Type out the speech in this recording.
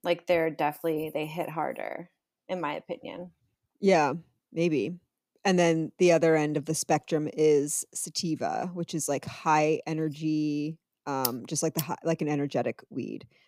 like they're definitely they hit harder in my opinion yeah maybe and then the other end of the spectrum is sativa which is like high energy um just like the high, like an energetic weed